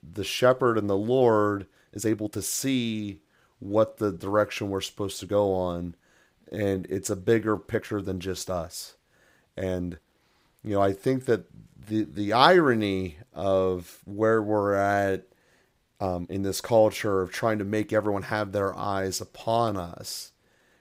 the shepherd and the Lord, is able to see what the direction we're supposed to go on. And it's a bigger picture than just us. And, you know, I think that the, the irony of where we're at um, in this culture of trying to make everyone have their eyes upon us